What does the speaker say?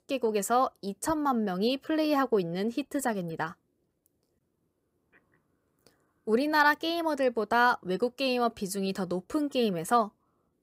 150개국에서 2천만 명이 플레이하고 있는 히트작입니다. 우리나라 게이머들보다 외국 게이머 비중이 더 높은 게임에서